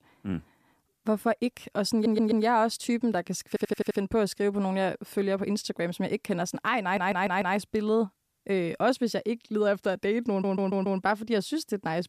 hvorfor ikke? Og sådan, jeg er også typen, der kan sk- finde på at skrive på nogle jeg følger på Instagram, som jeg ikke kender, sådan, ej, nice billede. Øh, også hvis jeg ikke lider efter at date nogen, bare fordi jeg synes, det er et